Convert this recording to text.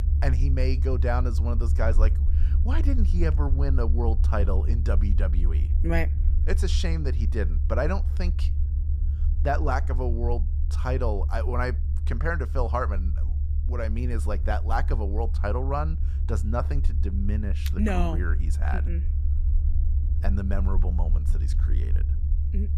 And he may go down as one of those guys like, why didn't he ever win a world title in WWE? Right. It's a shame that he didn't, but I don't think that lack of a world title I, when i compare him to phil hartman what i mean is like that lack of a world title run does nothing to diminish the no. career he's had Mm-mm. and the memorable moments that he's created.